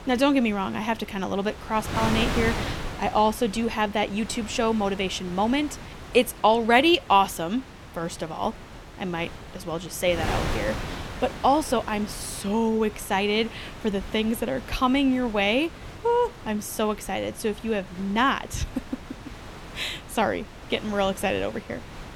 Now, don't get me wrong, I have to kind of a little bit cross pollinate here. I also do have that YouTube show Motivation Moment. It's already awesome, first of all. I might. As well, just say that out here. But also, I'm so excited for the things that are coming your way. Oh, I'm so excited. So, if you have not, sorry, getting real excited over here.